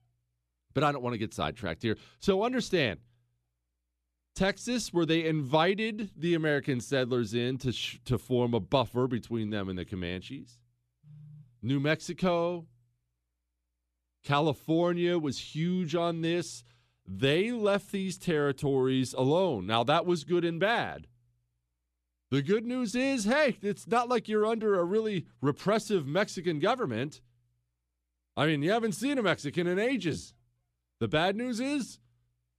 But I don't want to get sidetracked here. So understand Texas, where they invited the American settlers in to, sh- to form a buffer between them and the Comanches. New Mexico, California was huge on this. They left these territories alone. Now, that was good and bad. The good news is hey, it's not like you're under a really repressive Mexican government. I mean, you haven't seen a Mexican in ages. The bad news is